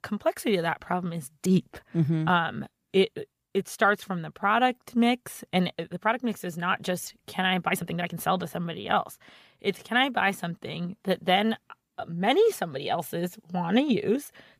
complexity of that problem is deep. Mm-hmm. Um, it it starts from the product mix, and the product mix is not just can I buy something that I can sell to somebody else, it's can I buy something that then many somebody else's want to use